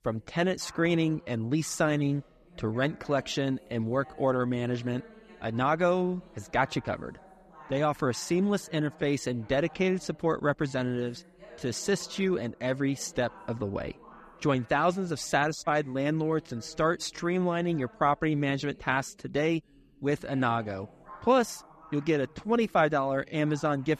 from tenant screening and lease signing to rent collection and work order management anago has got you covered they offer a seamless interface and dedicated support representatives to assist you in every step of the way join thousands of satisfied landlords and start streamlining your property management tasks today with anago plus You'll get a $25 Amazon